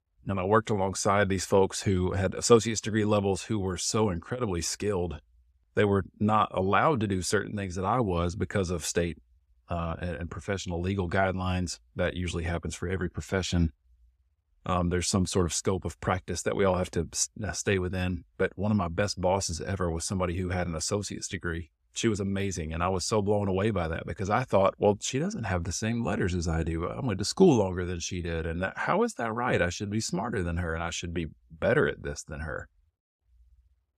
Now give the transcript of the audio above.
and I worked alongside these folks who had associate's degree levels who were so incredibly skilled. They were not allowed to do certain things that I was because of state uh, and professional legal guidelines. That usually happens for every profession. Um, there's some sort of scope of practice that we all have to stay within. But one of my best bosses ever was somebody who had an associate's degree. She was amazing, and I was so blown away by that because I thought, well, she doesn't have the same letters as I do. I went to school longer than she did, and that, how is that right? I should be smarter than her, and I should be better at this than her.